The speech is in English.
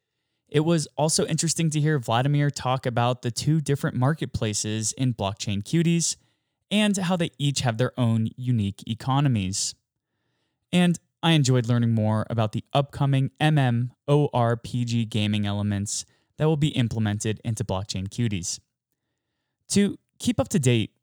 It was also interesting to hear Vladimir talk about the two different marketplaces in blockchain cuties and how they each have their own unique economies. And I enjoyed learning more about the upcoming MMORPG gaming elements. That will be implemented into blockchain cuties. To keep up to date